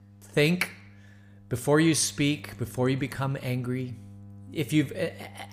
Think before you speak. Before you become angry, if you